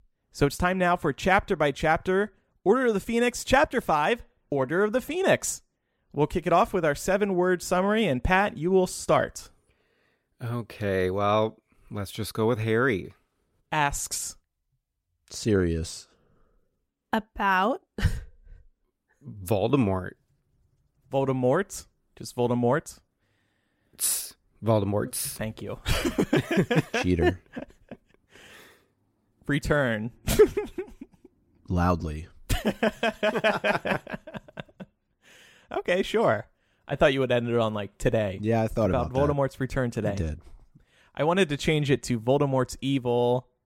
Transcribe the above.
So it's time now for chapter by chapter, Order of the Phoenix, chapter five, Order of the Phoenix. We'll kick it off with our seven word summary and Pat, you will start. Okay, well, let's just go with Harry. Asks. Serious. About. Voldemort. Voldemort? Just Voldemort? It's Voldemort's. Thank you. Cheater. Return. Loudly. okay, sure. I thought you would end it on like today. Yeah, I thought about About Voldemort's that. return today. I did. I wanted to change it to Voldemort's evil...